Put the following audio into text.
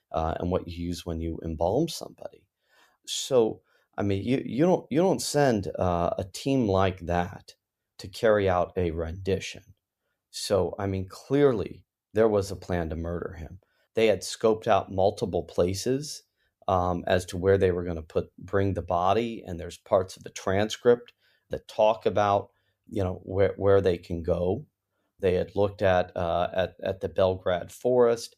uh, and what you use when you embalm somebody, so I mean you, you don't you don't send uh, a team like that to carry out a rendition. So I mean, clearly there was a plan to murder him. They had scoped out multiple places um, as to where they were going to put bring the body. And there's parts of the transcript that talk about you know where where they can go. They had looked at, uh, at, at the Belgrade forest.